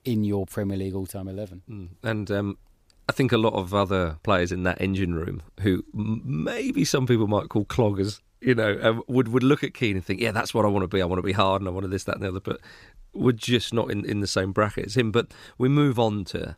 in your premier league all time 11 mm. and um I think a lot of other players in that engine room who maybe some people might call cloggers, you know, uh, would, would look at Keane and think, Yeah, that's what I want to be. I want to be hard and I want to this, that, and the other, but we're just not in, in the same bracket as him. But we move on to